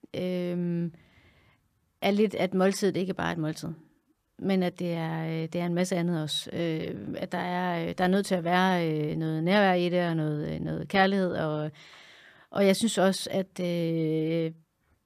øh, er lidt, at måltid ikke bare er et måltid, men at det er, det er en masse andet også. Øh, at der er, der er nødt til at være øh, noget nærvær i det og noget, noget kærlighed. Og, og jeg synes også, at